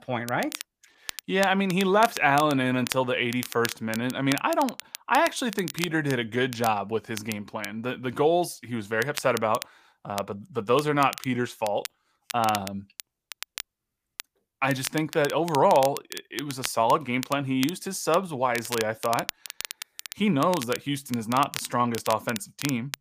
point, right? Yeah, I mean, he left Allen in until the 81st minute. I mean, I don't I actually think Peter did a good job with his game plan. The the goals he was very upset about uh, but but those are not peter's fault um, i just think that overall it, it was a solid game plan he used his subs wisely i thought he knows that houston is not the strongest offensive team